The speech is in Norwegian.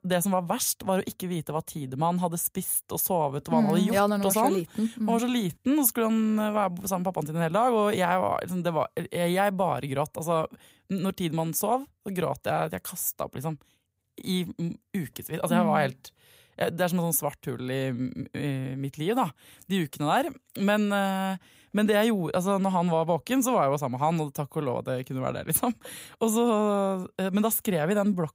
det som var verst, var å ikke vite hva Tidemann hadde spist og sovet. og hva mm. Han hadde gjort ja, når han og sånn. Så mm. han var så liten og skulle han være sammen med pappaen sin en hel dag, og jeg, var, liksom det var, jeg bare gråt. Altså, når Tidemann sov, så gråt jeg at jeg kasta opp liksom, i ukesvitt. Altså Jeg var helt det er som et sånn svart hull i mitt liv, da. De ukene der. Men, men det jeg gjorde, altså, når han var våken, så var jeg jo sammen med han. og takk og takk lov at det det kunne være der, liksom. Og så, men da skrev vi den